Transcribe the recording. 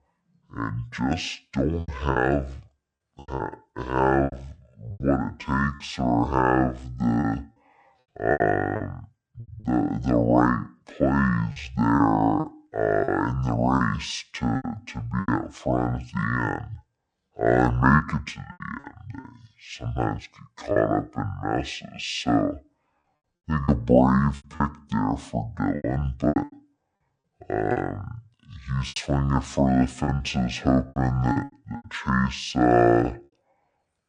and just don't have ha- have what it takes or have the um, the, the right plays there uh, in the race to, to be up front at the end uh, and make it to the end. They sometimes get caught up in messes, so I think a brave pick there for Dylan, but um, he's swinging for the fences, hoping that that Chase uh, uh,